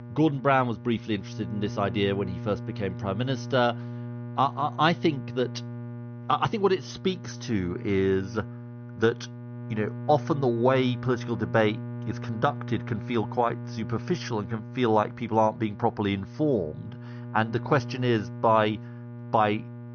gordon brown was briefly interested in this idea when he first became prime minister i i, I think that i think what it speaks to is that you know often the way political debate is conducted can feel quite superficial and can feel like people aren't being properly informed. And the question is by, by we